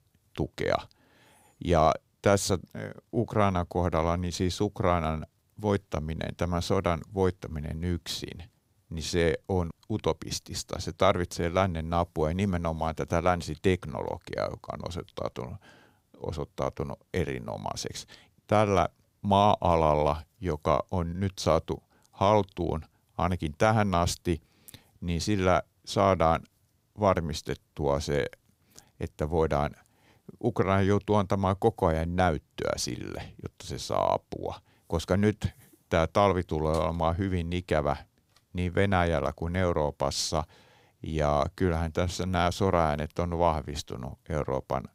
tukea. Ja tässä Ukraina kohdalla, niin siis Ukrainan voittaminen, tämän sodan voittaminen yksin, niin se on utopistista. Se tarvitsee lännen apua ja nimenomaan tätä länsiteknologiaa, joka on osoittautunut, osoittautunut erinomaiseksi. Tällä maa joka on nyt saatu haltuun ainakin tähän asti, niin sillä saadaan varmistettua se, että voidaan Ukraina joutua antamaan koko ajan näyttöä sille, jotta se saa apua. Koska nyt tämä talvi tulee olemaan hyvin ikävä niin Venäjällä kuin Euroopassa ja kyllähän tässä nämä että on vahvistunut Euroopan